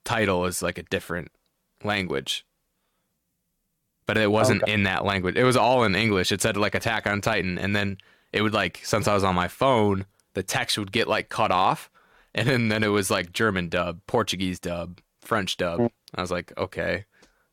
title is like a different language. But it wasn't okay. in that language. It was all in English. It said like Attack on Titan and then it would like since I was on my phone, the text would get like cut off, and then, then it was like German dub, Portuguese dub, French dub. I was like, okay,